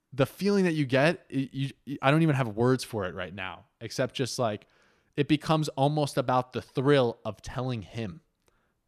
the feeling that you get. You, I don't even have words for it right now, except just like it becomes almost about the thrill of telling him.